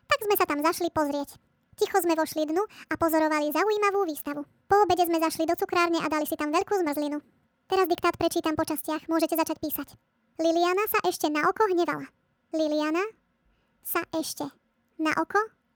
tak sme sa tam zašli pozrieť. Ticho sme vošli dnu a pozorovali zaujímavú výstavu. Po obede sme zašli do cukrárne a dali si tam veľkú zmrzlinu. Teraz diktát prečítam po častiach, môžete začať písať. Liliana sa ešte na oko hnevala. Liliana sa ešte na oko